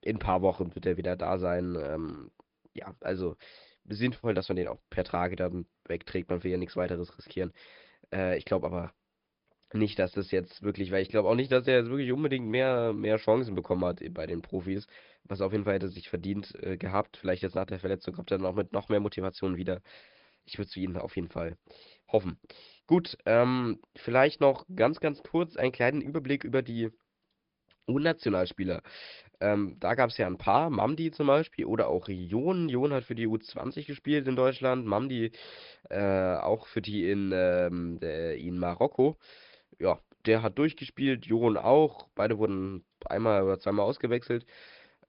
ein paar Wochen wird er wieder da sein. Ähm, ja, also Sinnvoll, dass man den auch per Trage dann wegträgt. Man will ja nichts weiteres riskieren. Äh, ich glaube aber nicht, dass das jetzt wirklich, weil ich glaube auch nicht, dass er jetzt wirklich unbedingt mehr, mehr Chancen bekommen hat bei den Profis. Was auf jeden Fall hätte sich verdient äh, gehabt. Vielleicht jetzt nach der Verletzung kommt er dann auch mit noch mehr Motivation wieder. Ich würde es Ihnen auf jeden Fall hoffen. Gut, ähm, vielleicht noch ganz, ganz kurz einen kleinen Überblick über die. Nationalspieler. Ähm, da gab es ja ein paar, Mamdi zum Beispiel oder auch Jon. Jon hat für die U20 gespielt in Deutschland, Mamdi äh, auch für die in, äh, der, in Marokko. Ja, der hat durchgespielt, Jon auch. Beide wurden einmal oder zweimal ausgewechselt.